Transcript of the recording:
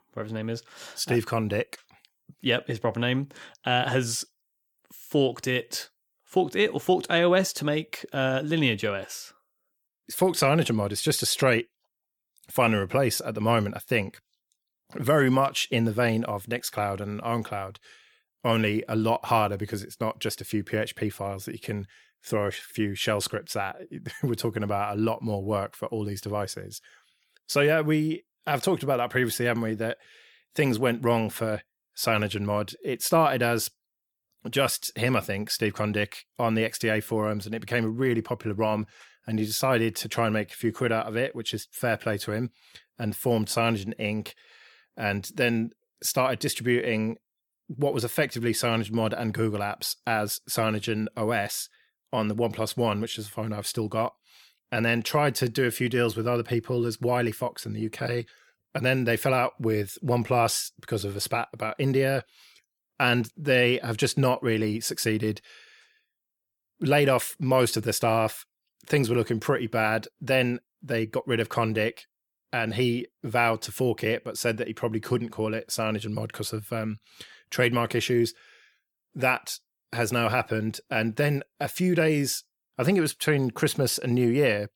whatever his name is Steve Condick. Uh, yep, his proper name, uh, has forked it. Forked it or forked AOS to make uh, Lineage OS? Forked mod, It's just a straight final replace at the moment, I think. Very much in the vein of Nextcloud and OwnCloud, only a lot harder because it's not just a few PHP files that you can throw a few shell scripts at. We're talking about a lot more work for all these devices. So, yeah, we have talked about that previously, haven't we? That things went wrong for CyanogenMod. It started as just him, I think, Steve Condick, on the XDA forums, and it became a really popular ROM. And he decided to try and make a few quid out of it, which is fair play to him, and formed Cyanogen Inc. And then started distributing what was effectively Cyanogen Mod and Google Apps as Cyanogen OS on the OnePlus One, which is a phone I've still got, and then tried to do a few deals with other people. There's Wiley Fox in the UK. And then they fell out with OnePlus because of a spat about India and they have just not really succeeded laid off most of the staff things were looking pretty bad then they got rid of Condic, and he vowed to fork it but said that he probably couldn't call it signage and mod because of um, trademark issues that has now happened and then a few days i think it was between christmas and new year